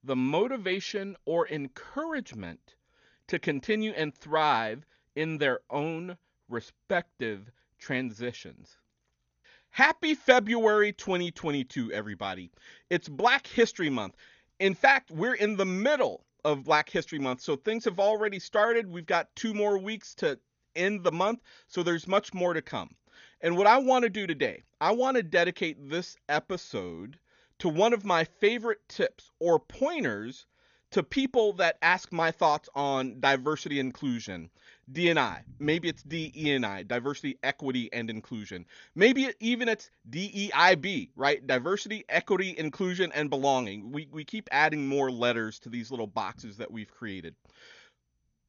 the motivation or encouragement to continue and thrive. In their own respective transitions. Happy February 2022, everybody. It's Black History Month. In fact, we're in the middle of Black History Month, so things have already started. We've got two more weeks to end the month, so there's much more to come. And what I wanna do today, I wanna dedicate this episode to one of my favorite tips or pointers. To people that ask my thoughts on diversity, inclusion, D&I, maybe it's DEI, diversity, equity, and inclusion. Maybe even it's D-E-I-B, right? Diversity, equity, inclusion, and belonging. We, we keep adding more letters to these little boxes that we've created.